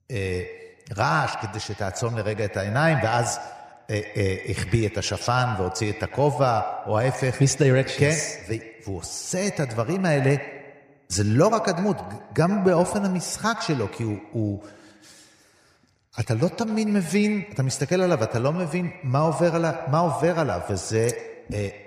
רעש כדי שתעצום לרגע את העיניים, ואז uh, uh, החביא את השפן והוציא את הכובע, או ההפך. מיסדיירקשנס. כן, והוא עושה את הדברים האלה, זה לא רק הדמות, גם באופן המשחק שלו, כי הוא... הוא אתה לא תמיד מבין, אתה מסתכל עליו, אתה לא מבין מה עובר עליו, מה עובר עליו. וזה אה, אה,